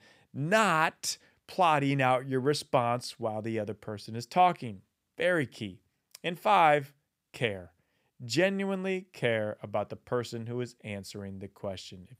not plotting out your response while the other person is talking very key and five care genuinely care about the person who is answering the question if